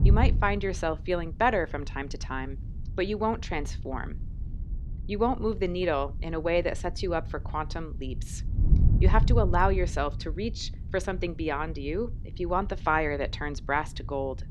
you might find yourself feeling better from time to time, but you won't transform. You won't move the needle in a way that sets you up for quantum leaps. You have to allow yourself to reach for something beyond you if you want the fire that turns brass to gold.